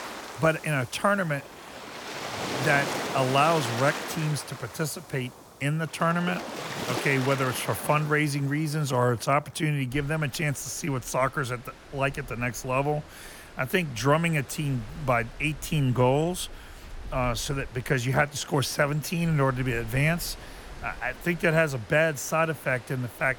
But in a tournament that allows rec teams to participate in the tournament. Okay, whether it's for fundraising reasons or it's opportunity to give them a chance to see what soccer's at the, like at the next level, I think drumming a team by 18 goals uh, so that because you had to score 17 in order to be advanced, uh, I think that has a bad side effect in the